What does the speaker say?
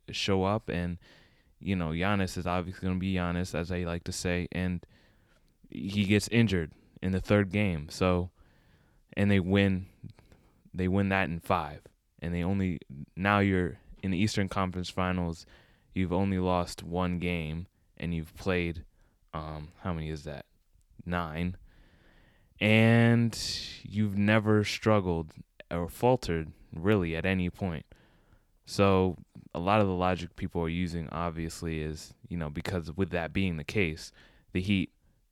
show up, and you know Giannis is obviously gonna be Giannis, as I like to say, and he gets injured in the third game. So, and they win, they win that in five, and they only now you're in the Eastern Conference Finals, you've only lost one game, and you've played, um, how many is that, nine, and you've never struggled or faltered really at any point. So, a lot of the logic people are using obviously is, you know, because with that being the case, the Heat